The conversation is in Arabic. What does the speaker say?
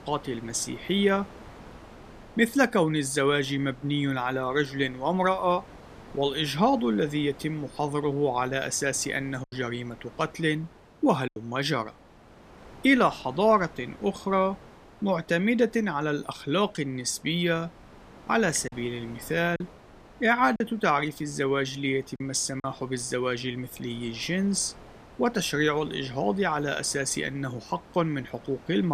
المسيحيه مثل كون الزواج مبني على رجل وامرأة والإجهاض الذي يتم حظره على أساس أنه جريمة قتل وهل جرى إلى حضارة أخرى معتمدة على الأخلاق النسبية على سبيل المثال إعادة تعريف الزواج ليتم السماح بالزواج المثلي الجنس وتشريع الإجهاض على أساس أنه حق من حقوق